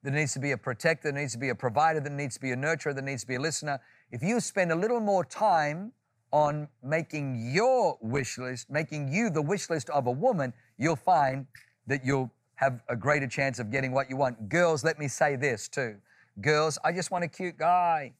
that needs to be a protector, that needs to be a provider, that needs to be a nurturer, that needs to be a listener. If you spend a little more time, on making your wish list making you the wish list of a woman you'll find that you'll have a greater chance of getting what you want girls let me say this too girls i just want a cute guy